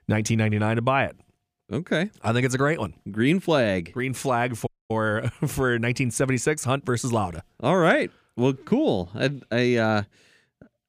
19.99 to buy it. Okay. I think it's a great one. Green Flag. Green Flag for for 1976 Hunt versus Lauda. All right. Well, cool. I I uh